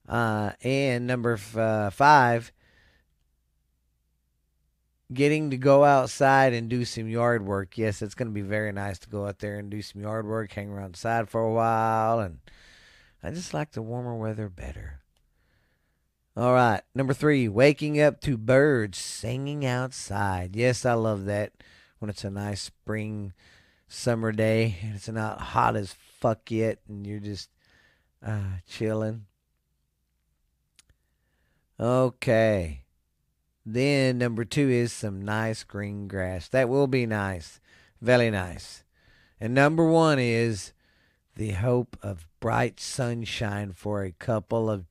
and number f- uh, five Getting to go outside and do some yard work. Yes, it's gonna be very nice to go out there and do some yard work, hang around the side for a while, and I just like the warmer weather better. Alright, number three, waking up to birds singing outside. Yes, I love that when it's a nice spring summer day and it's not hot as fuck yet, and you're just uh chilling. Okay. Then, number two is some nice green grass. That will be nice. Very nice. And number one is the hope of bright sunshine for a couple of